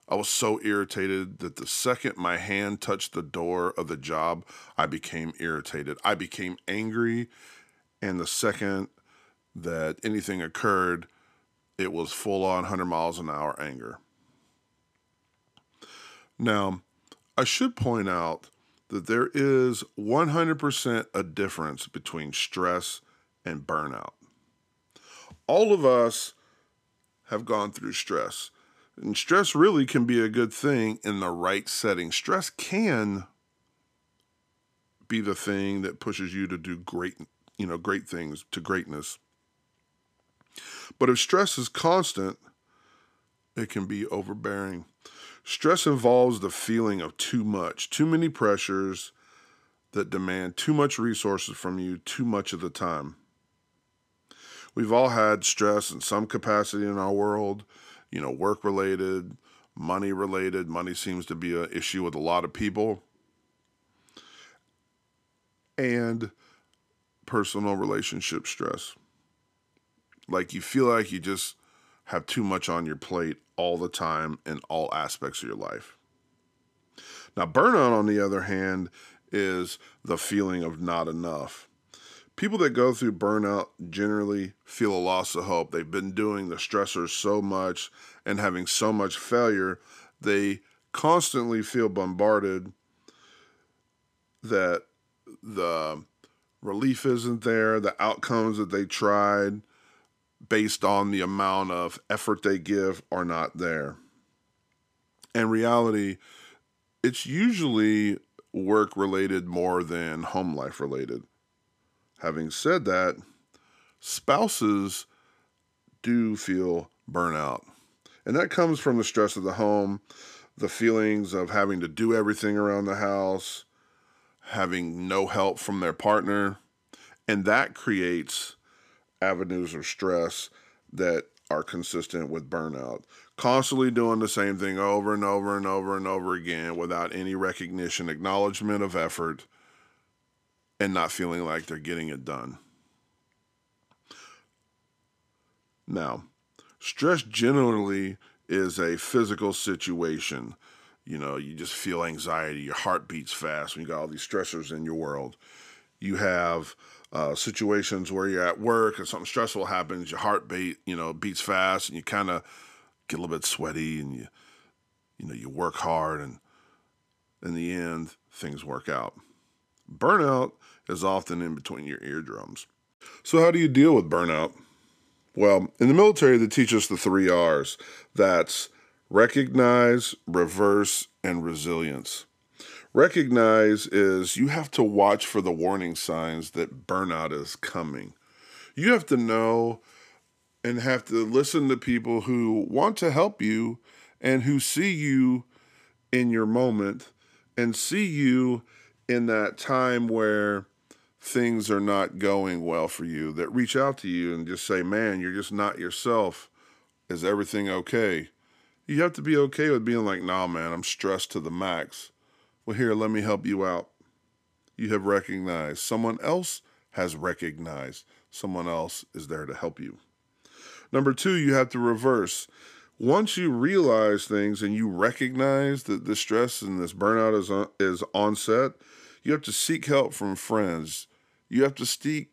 I was so irritated that the second my hand touched the door of the job, I became irritated. I became angry. And the second that anything occurred, it was full on 100 miles an hour anger. Now, I should point out that there is 100% a difference between stress and burnout. All of us have gone through stress. And stress really can be a good thing in the right setting. Stress can be the thing that pushes you to do great, you know, great things, to greatness. But if stress is constant, it can be overbearing. Stress involves the feeling of too much, too many pressures that demand too much resources from you too much of the time. We've all had stress in some capacity in our world. You know, work related, money related, money seems to be an issue with a lot of people. And personal relationship stress. Like you feel like you just have too much on your plate all the time in all aspects of your life. Now, burnout, on the other hand, is the feeling of not enough. People that go through burnout generally feel a loss of hope. They've been doing the stressors so much and having so much failure, they constantly feel bombarded that the relief isn't there. The outcomes that they tried, based on the amount of effort they give, are not there. In reality, it's usually work related more than home life related. Having said that, spouses do feel burnout. And that comes from the stress of the home, the feelings of having to do everything around the house, having no help from their partner. And that creates avenues of stress that are consistent with burnout. Constantly doing the same thing over and over and over and over again without any recognition, acknowledgement of effort. And not feeling like they're getting it done. Now, stress generally is a physical situation. You know, you just feel anxiety. Your heart beats fast when you got all these stressors in your world. You have uh, situations where you're at work and something stressful happens. Your heart you know, beats fast, and you kind of get a little bit sweaty. And you, you know, you work hard, and in the end, things work out burnout is often in between your eardrums. So how do you deal with burnout? Well, in the military they teach us the 3 Rs that's recognize, reverse, and resilience. Recognize is you have to watch for the warning signs that burnout is coming. You have to know and have to listen to people who want to help you and who see you in your moment and see you in that time where things are not going well for you, that reach out to you and just say, Man, you're just not yourself. Is everything okay? You have to be okay with being like, Nah, man, I'm stressed to the max. Well, here, let me help you out. You have recognized someone else has recognized someone else is there to help you. Number two, you have to reverse once you realize things and you recognize that this stress and this burnout is, on, is onset, you have to seek help from friends. you have to seek